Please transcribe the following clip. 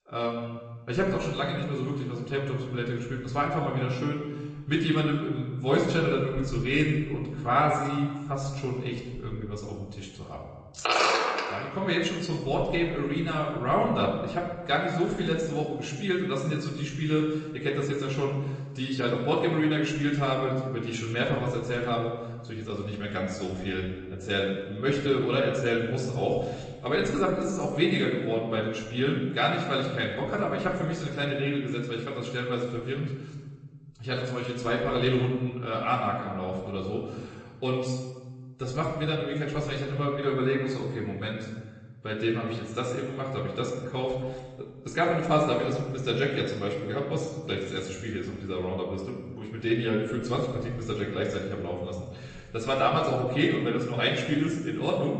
Ähm. Ich habe jetzt auch schon lange nicht mehr so wirklich was im Tabletop Simulator gespielt. Und es war einfach mal wieder schön, mit jemandem im Voice Channel dann irgendwie zu reden und quasi fast schon echt irgendwie was auf dem Tisch zu haben. Damit kommen wir jetzt schon zum Boardgame-Arena-Roundup. Ich habe gar nicht so viel letzte Woche gespielt. Und das sind jetzt so die Spiele, ihr kennt das jetzt ja schon, die ich halt auf Boardgame-Arena gespielt habe, über die ich schon mehrfach was erzählt habe. So also ich jetzt also nicht mehr ganz so viel erzählen möchte oder erzählen muss auch. Aber insgesamt ist es auch weniger geworden bei den Spielen. Gar nicht, weil ich keinen Bock hatte, aber ich habe für mich so eine kleine Regel gesetzt, weil ich fand das stellenweise verwirrend. Ich hatte zum Beispiel zwei Parallelrunden äh, Anak am Laufen oder so. Und... Das macht mir dann irgendwie keinen Spaß, wenn ich dann immer wieder überlegen muss: Okay, Moment, bei dem habe ich jetzt das eben gemacht, habe ich das gekauft. Es gab mal eine Phase, da habe ich das mit Mr. Jack ja zum Beispiel gehabt, was gleich das erste Spiel hier ist auf dieser Roundup-Liste, wo ich mit denen ja gefühlt 20 Partien Mr. Jack gleichzeitig hab laufen lassen. Das war damals auch okay und wenn das nur ein Spiel ist, in Ordnung.